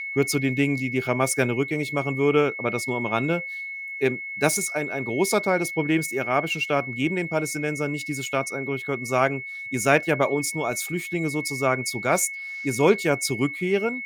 zu den Dingen, die die Hamas gerne rückgängig machen würde, aber das nur am Rande. Das ist ein, ein großer Teil des Problems. Die arabischen Staaten geben den Palästinensern nicht diese Staatsangehörigkeit und sagen, ihr seid ja bei uns nur als Flüchtlinge sozusagen zu Gast, ihr sollt ja zurückkehren,